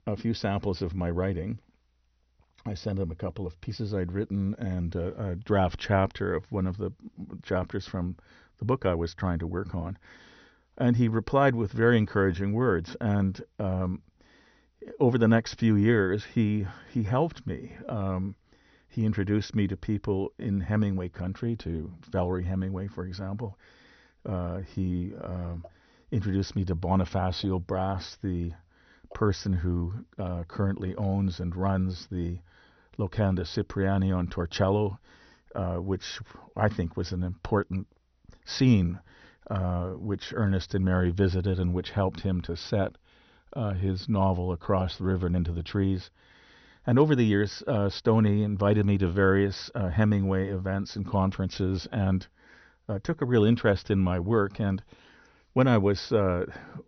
a few samples of my writing. I sent him a couple of pieces I'd written and a, a draft chapter of one of the chapters from the book I was trying to work on. And he replied with very encouraging words. And um, over the next few years, he he helped me. Um, he introduced me to people in Hemingway country, to Valerie Hemingway, for example. Uh, he uh, introduced me to Bonifacio Brass, the Person who uh, currently owns and runs the Locanda Cipriani on Torcello, uh, which I think was an important scene, uh, which Ernest and Mary visited, and which helped him to set uh, his novel across the river and into the trees. And over the years, uh, Stony invited me to various uh, Hemingway events and conferences, and uh, took a real interest in my work and when i was uh,